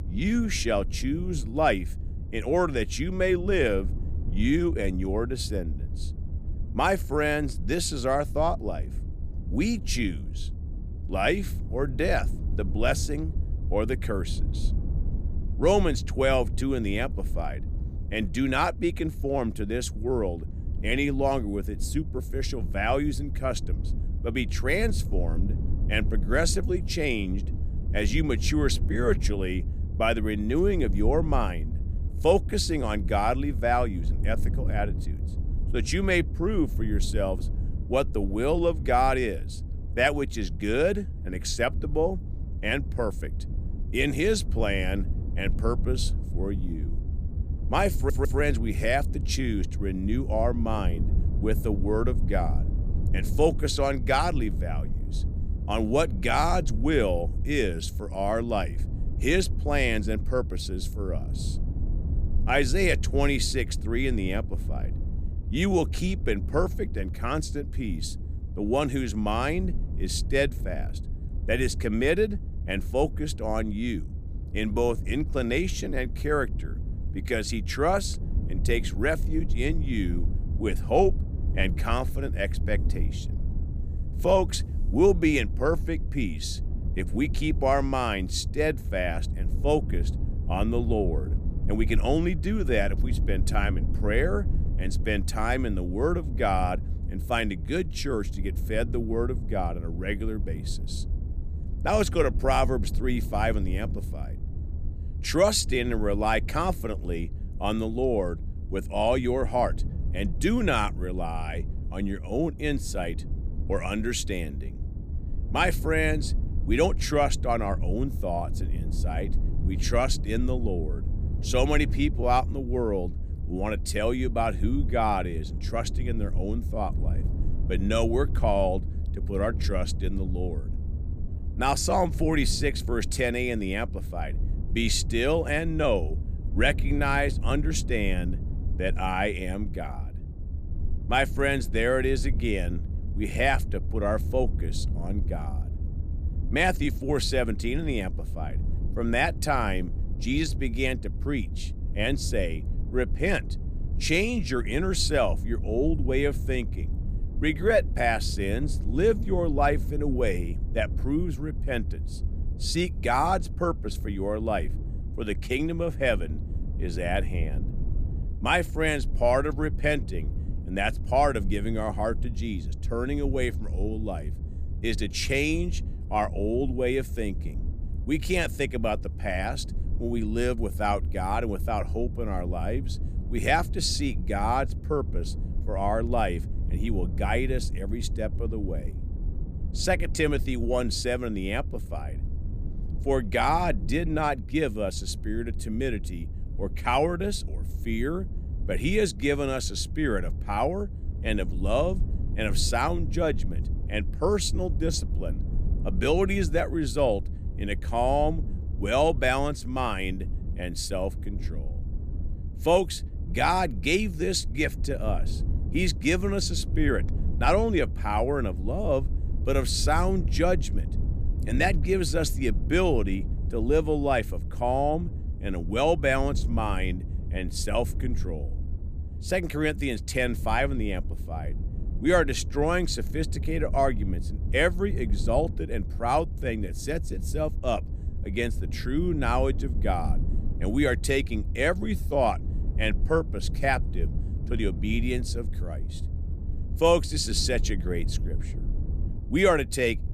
you shall choose life in order that you may live you and your descendants my friends this is our thought life we choose life or death the blessing or the curses romans 12:2 in the amplified and do not be conformed to this world any longer with its superficial values and customs but be transformed and progressively changed as you mature spiritually by the renewing of your mind, focusing on godly values and ethical attitudes, so that you may prove for yourselves what the will of God is that which is good and acceptable and perfect in His plan and purpose for you. My friends, we have to choose to renew our mind with the Word of God and focus on godly values. On what God's will is for our life, His plans and purposes for us. Isaiah 26 3 in the Amplified You will keep in perfect and constant peace the one whose mind is steadfast, that is committed and focused on you, in both inclination and character, because he trusts and takes refuge in you with hope and confident expectation. Folks, we'll be in perfect peace if we keep our minds steadfast and focused on the lord and we can only do that if we spend time in prayer and spend time in the word of god and find a good church to get fed the word of god on a regular basis. now let's go to proverbs three five in the amplified trust in and rely confidently on the lord with all your heart and do not rely on your own insight. Or understanding. My friends, we don't trust on our own thoughts and insight. We trust in the Lord. So many people out in the world will want to tell you about who God is and trusting in their own thought life, but no, we're called to put our trust in the Lord. Now, Psalm 46, verse 10a in the Amplified Be still and know, recognize, understand that I am God. My friends, there it is again. We have to put our focus on God. Matthew 4 17 in the Amplified. From that time, Jesus began to preach and say, Repent. Change your inner self, your old way of thinking. Regret past sins. Live your life in a way that proves repentance. Seek God's purpose for your life, for the kingdom of heaven is at hand. My friends, part of repenting. And that's part of giving our heart to Jesus, turning away from old life, is to change our old way of thinking. We can't think about the past when we live without God and without hope in our lives. We have to seek God's purpose for our life, and He will guide us every step of the way. 2 Timothy 1 7 in the Amplified For God did not give us a spirit of timidity or cowardice or fear. But he has given us a spirit of power and of love and of sound judgment and personal discipline, abilities that result in a calm, well balanced mind and self control. Folks, God gave this gift to us. He's given us a spirit not only of power and of love, but of sound judgment. And that gives us the ability to live a life of calm and a well balanced mind and self-control 2 corinthians 10 5 in the amplified we are destroying sophisticated arguments and every exalted and proud thing that sets itself up against the true knowledge of god and we are taking every thought and purpose captive to the obedience of christ. folks this is such a great scripture we are to take